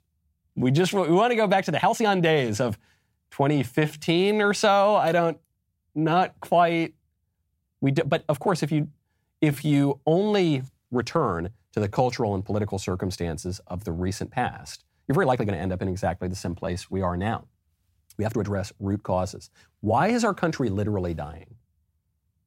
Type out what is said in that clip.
We just we want to go back to the halcyon days of 2015 or so. I don't, not quite. We do, But of course, if you, if you only return to the cultural and political circumstances of the recent past, you're very likely going to end up in exactly the same place we are now we have to address root causes why is our country literally dying